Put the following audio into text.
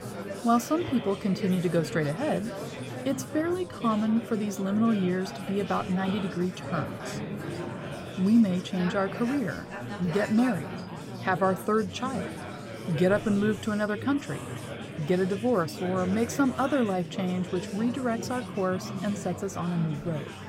while some people continue to go straight ahead it's fairly common for these liminal years to be about 90 degree turns. We may change our career, get married, have our third child, get up and move to another country, get a divorce, or make some other life change which redirects our course and sets us on a new road.